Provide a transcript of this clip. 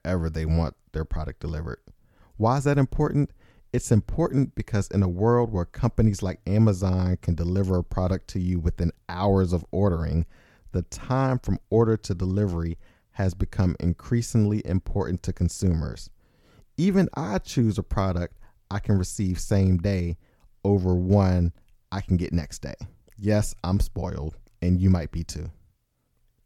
they want their product delivered. Why is that important? It's important because in a world where companies like Amazon can deliver a product to you within hours of ordering, the time from order to delivery has become increasingly important to consumers. Even I choose a product I can receive same day. Over one, I can get next day. Yes, I'm spoiled, and you might be too.